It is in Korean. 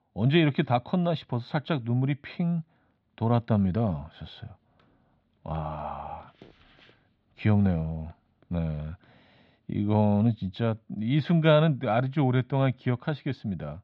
언제 이렇게 다 컸나 싶어서 살짝 눈물이 핑 돌았답니다. 하셨어요. 와, 귀엽네요. 네. 이거는 진짜, 이 순간은 아주 오랫동안 기억하시겠습니다.